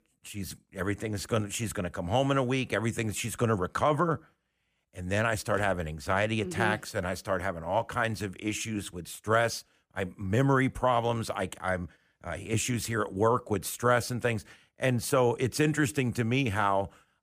She's everything going to she's going to come home in a week. Everything she's going to recover. And then I start having anxiety attacks mm-hmm. and I start having all kinds of issues with stress. I memory problems. I, I'm uh, issues here at work with stress and things. And so it's interesting to me how